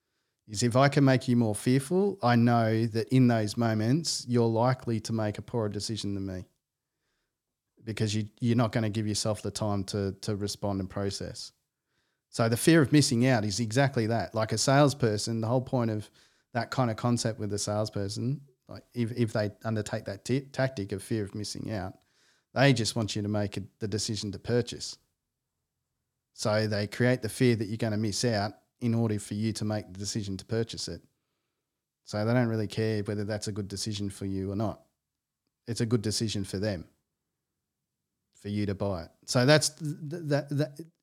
Is if I can make you more fearful, I know that in those moments you're likely to make a poorer decision than me, because you you're not going to give yourself the time to to respond and process. So the fear of missing out is exactly that. Like a salesperson, the whole point of that kind of concept with a salesperson. Like if, if they undertake that t- tactic of fear of missing out they just want you to make a, the decision to purchase so they create the fear that you're going to miss out in order for you to make the decision to purchase it so they don't really care whether that's a good decision for you or not it's a good decision for them for you to buy it so that's th- th- that, that